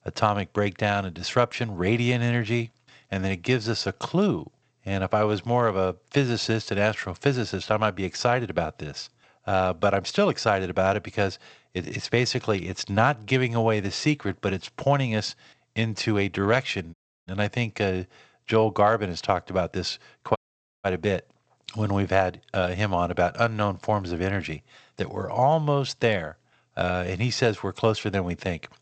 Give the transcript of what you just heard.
atomic breakdown and disruption radiant energy and then it gives us a clue and if i was more of a physicist an astrophysicist i might be excited about this uh, but i'm still excited about it because it, it's basically it's not giving away the secret but it's pointing us into a direction and i think uh, joel garbin has talked about this quite a bit when we've had uh, him on about unknown forms of energy that were almost there uh, and he says we're closer than we think.